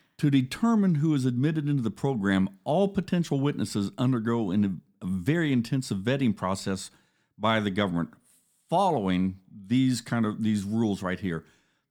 to determine who is admitted into the program, all potential witnesses undergo an a very intensive vetting process by the government following these kind of these rules right here,